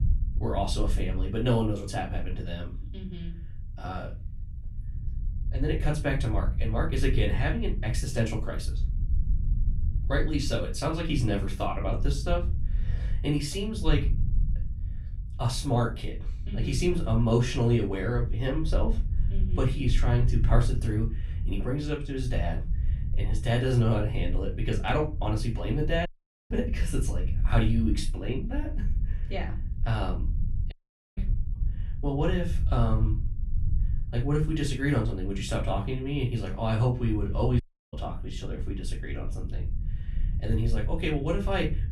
were also a family, but no one knows what's happened to them. Mm-hmm. Uh, and then it cuts back to Mark and Mark is again having an existential crisis. Rightly so. It sounds like he's never thought about this stuff. And he seems like a smart kid. Mm-hmm. Like he seems emotionally aware of himself, mm-hmm. but he's trying to parse it through. And he brings it up to his dad. And his dad doesn't know how to handle it because I don't honestly blame the dad bit because it's like, how do you explain that? Yeah. Um, like, well, what if, um, like, what if we disagreed on something? Would you stop talking to me? And he's like, oh, I hope we would always to talk to each other if we disagreed on something. And then he's like, "Okay, well, what if I